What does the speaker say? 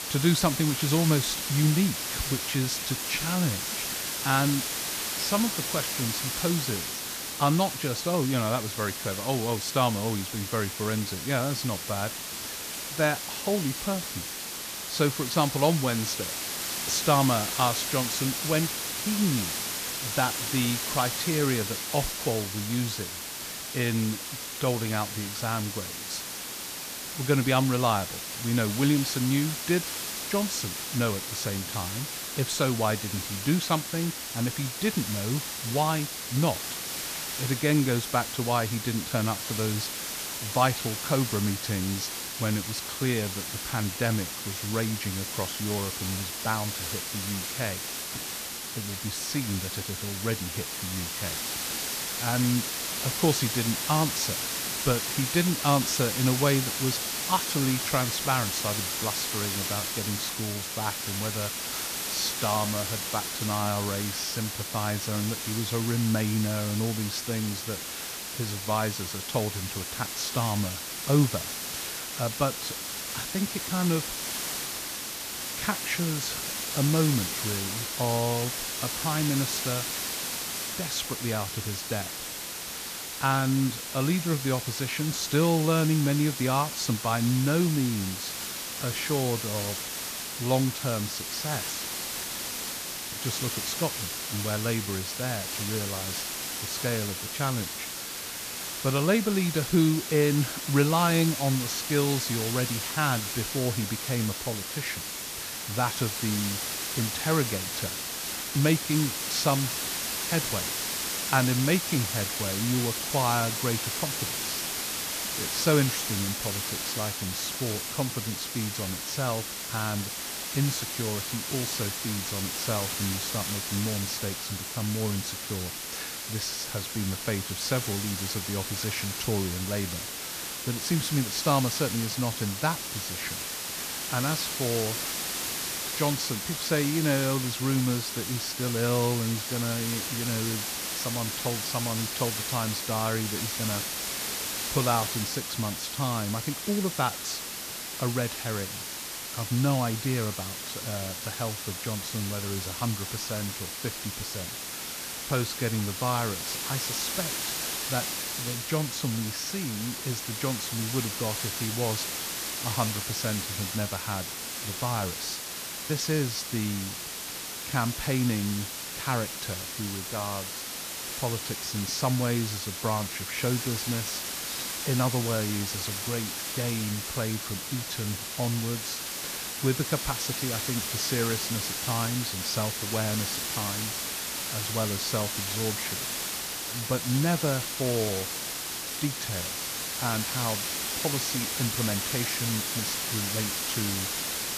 to do something which is almost unique, which is to challenge. And some of the questions he poses are not just, "Oh, you know, that was very clever." Oh, oh, Starmer, oh, he's been very forensic. Yeah, that's not bad. They're wholly pertinent. So, for example, on Wednesday, Starmer asked Johnson when he knew. That the criteria that Ofqual were using in doling out the exam grades were going to be unreliable. We know Williamson knew. Did Johnson know at the same time? If so, why didn't he do something? And if he didn't know, why not? It again goes back to why he didn't turn up for those vital COBRA meetings when it was clear that the pandemic was raging across Europe and was bound to hit the UK. It will be seen that it had already hit the UK. And of course, he didn't answer, but he didn't answer in a way that was utterly transparent. Started blustering about getting schools back and whether Starmer had backed an IRA sympathiser and that he was a Remainer and all these things that his advisers had told him to attack Starmer over. Uh, but I think it kind of captures a moment really of a prime minister desperately out of his depth and a leader of the opposition still learning many of the arts and by no means assured of long-term success just look at scotland and where labor is there to realize the scale of the challenge but a labor leader who in relying on the skills he already had before he became a politician that of the interrogator, making some headway. And in making headway, you acquire greater confidence. It's so interesting in politics, like in sport, confidence feeds on itself and insecurity also feeds on itself, and you start making more mistakes and become more insecure. This has been the fate of several leaders of the opposition, Tory and Labour. But it seems to me that Starmer certainly is not in that position. And as for Johnson. People say, you know, there's rumours that he's still ill and he's gonna, you know, is someone told someone who told the Times diary that he's gonna pull out in six months' time. I think all of that's a red herring. I've no idea about uh, the health of Johnson, whether he's a hundred percent or fifty percent post getting the virus. I suspect that the Johnson we see is the Johnson we would have got if he was hundred percent and had never had the virus. This is the campaigning character who regards politics in some ways as a branch of show business, in other ways as a great game played from Eton onwards, with the capacity, I think, for seriousness at times and self awareness at times, as well as self absorption, but never for detail and how policy implementation must relate to